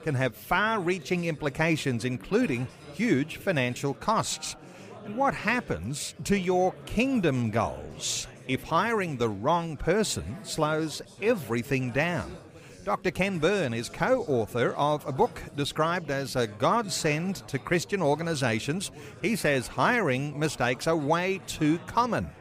can have far reaching implications, including huge financial costs. And what happens to your kingdom goals if hiring the wrong person slows everything down? Dr. Ken Byrne is co author of a book described as a godsend to Christian organizations. He says hiring mistakes are way too common.